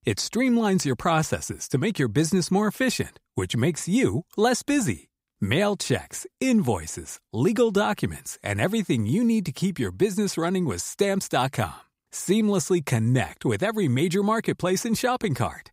It streamlines your processes to make your business more efficient, which makes you less busy. Mail checks, invoices, legal documents, and everything you need to keep your business running with stamps.com seamlessly connect with every major marketplace and shopping cart.